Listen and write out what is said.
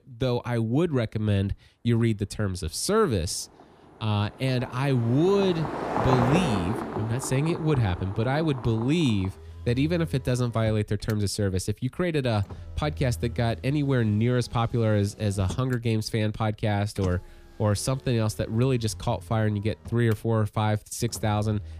though I would recommend you read the terms of service. Uh, and I would believe, I'm not saying it would happen, but I would believe that even if it doesn't violate their terms of service, if you created a podcast that got anywhere near as popular as, as a Hunger Games fan podcast or or something else that really just caught fire and you get three or four or five six 6,000,